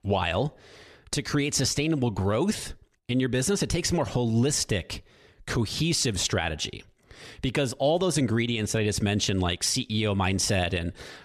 while to create sustainable growth in your business it takes a more holistic cohesive strategy because all those ingredients that i just mentioned like ceo mindset and